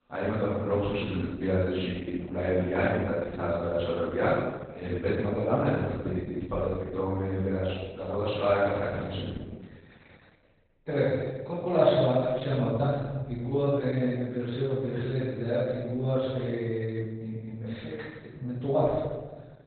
האם אתה לא חושב שזה מצביע על איזושהי, אולי עלייה, אם הייתה דעיכה, אז אולי עכשיו עלייה? וב', מה גרם להם ככה להתפרץ פתאום ולעבוד ולהש... השראה ככה אחד לשני? תראה, קודם כל ההשראה, כפי שאמרת, הפיגוע בבאר שבע בהחלט, זה היה פיגוע ש... עם... עם אפקט מטורף.